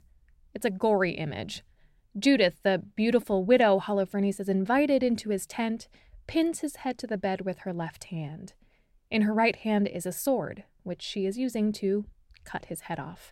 It's a gory image. Judith, the beautiful widow Holofernes is invited into his tent, pins his head to the bed with her left hand. In her right hand is a sword, which she is using to cut his head off.